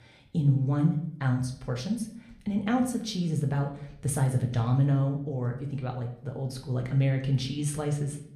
in one Ounce portions. And an ounce of cheese is about the size of a domino. Or if you think about like the old school, like American cheese slices,